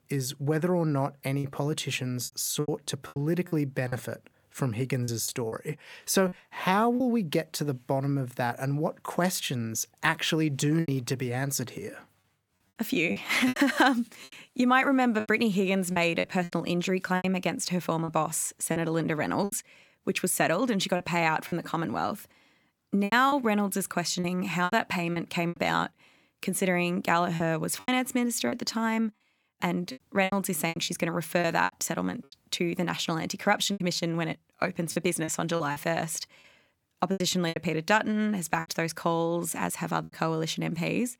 is whether or not any politicians sought to politically benefit. From Higgins' story. So, how will we get to the bottom of that, and what questions actually do need to be answered here? A few. you might remember Brittany Higgins made a personal injury claim against her former boss, Senator Linda Reynolds, which was settled, and she got a payout from the Commonwealth. Now, Reynolds is questioning how that payment came about, considering Gallagher was finance minister at the time, and Reynolds is saying she's going to refer that settlement to the National Anti Corruption Commission when it Opens for business on July 1st. Opposition leader Peter Dutton has backed those calls, as have other coalition MPs.